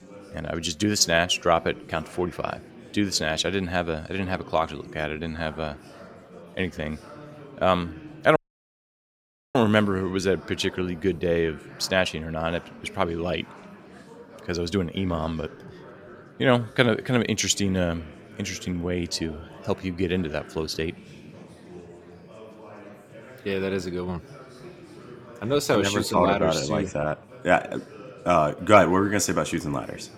and I would just do the snatch, drop it, count to forty-five, do the snatch. I didn't have a I didn't have a clock to look at. I didn't have a anything. Um, I don't remember if it was a particularly good day of snatching or not. It was probably light because I was doing an EMOM, but you know, kind of kind of interesting um, interesting way to help you get into that flow state. Yeah, that is a good one. I noticed that was never thought about it like that. Yeah. Uh, go ahead. What were we going to say about shoots and ladders?